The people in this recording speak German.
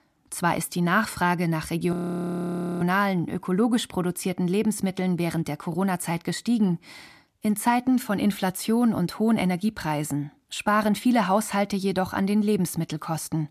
Zwar ist die Nachfrage nach regionalen, ökologisch produzierten Lebensmitteln während der Corona-Zeit gestiegen, in Zeiten von Inflation und hohen Energiepreisen sparen viele Haushalte jedoch an den Lebensmittelkosten.